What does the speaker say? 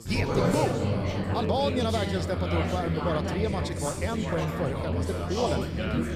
Getingbo! Albanien har verkligen steppat upp och är med bara tre matcher kvar en poäng före självaste Polen i grupp